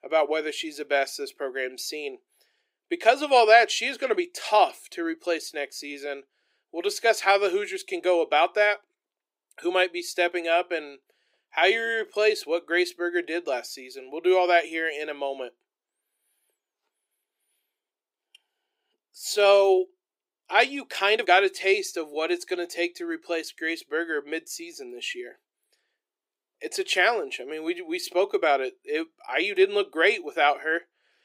about whether she's the best this program's seen. Because of all that, she's going to be tough to replace next season. We'll discuss how the Hoosiers can go about that, who might be stepping up, and how you replace what Grace Berger did last season. We'll do all that here in a moment. So. IU kind of got a taste of what it's going to take to replace Grace Berger mid-season this year. It's a challenge. I mean, we we spoke about it. it IU didn't look great without her.